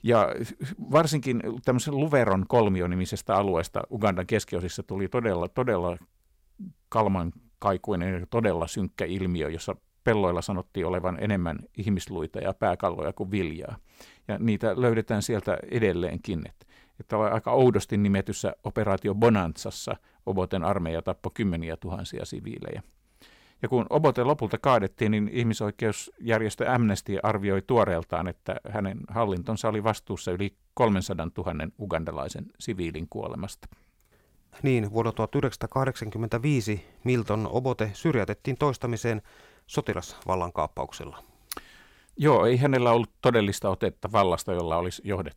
Ja varsinkin tämmöisen Luveron kolmio nimisestä alueesta Ugandan keskiosissa tuli todella, todella kaikuinen ja todella synkkä ilmiö, jossa pelloilla sanottiin olevan enemmän ihmisluita ja pääkalloja kuin viljaa. Ja niitä löydetään sieltä edelleenkin. Tämä oli aika oudosti nimetyssä operaatio Bonantsassa, oboten armeija tappoi kymmeniä tuhansia siviilejä. Ja kun Obote lopulta kaadettiin, niin ihmisoikeusjärjestö Amnesty arvioi tuoreeltaan, että hänen hallintonsa oli vastuussa yli 300 000 ugandalaisen siviilin kuolemasta. Niin, vuonna 1985 Milton Obote syrjäytettiin toistamiseen sotilasvallan kaappauksella. Joo, ei hänellä ollut todellista otetta vallasta, jolla olisi